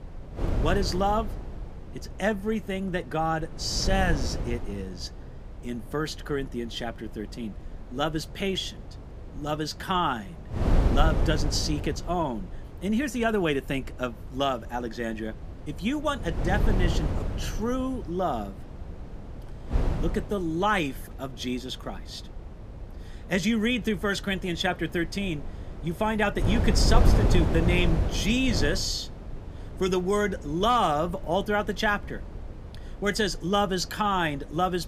What is love? It's everything that God says it is in 1 Corinthians chapter 13. Love is patient, love is kind, love doesn't seek its own. And here's the other way to think of love, Alexandria. If you want a definition of true love, Look at the life of Jesus Christ. As you read through 1 Corinthians chapter 13, you find out that you could substitute the name Jesus for the word love all throughout the chapter, where it says, Love is kind, love is